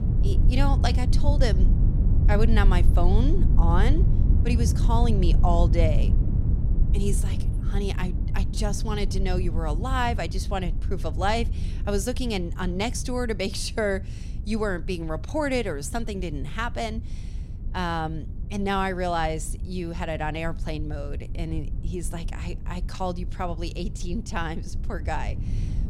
You know, like I told him I wouldn't have my phone on but he was calling me all day and he's like honey I, I just wanted to know you were alive i just wanted proof of life i was looking in on next door to make sure you weren't being reported or something didn't happen um, and now i realize you had it on airplane mode and he's like i, I called you probably 18 times poor guy